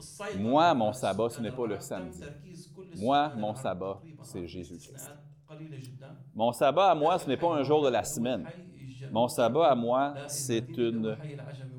moi, mon sabbat, ce n'est pas le samedi. Moi, mon sabbat, c'est Jésus-Christ. Mon sabbat, à moi, ce n'est pas un jour de la semaine. Mon sabbat, à moi, c'est une